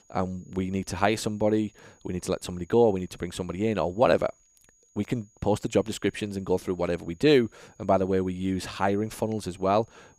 and we need to hire somebody we need to let somebody go or we need to bring somebody in or whatever we can post the job descriptions and go through whatever we do and by the way we use hiring funnels as well